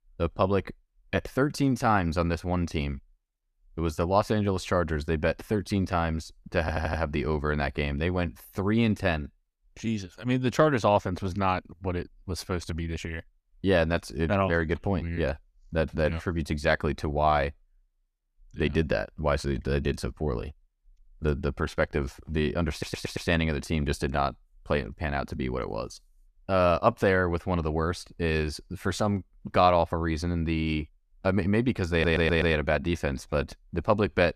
the public at thirteen times on this one team, it was the Los Angeles Chargers. they bet thirteen times to have the over in that game. They went three and ten. Jesus, I mean, the Chargers offense was not what it was supposed to be this year, yeah, and that's a that very good point, weird. yeah. That that yeah. attributes exactly to why they yeah. did that, why they they did so poorly. The the perspective, the understanding of the team just did not play pan out to be what it was. Uh, up there with one of the worst is for some god awful reason, in the uh, maybe because they had a bad defense. But the public bet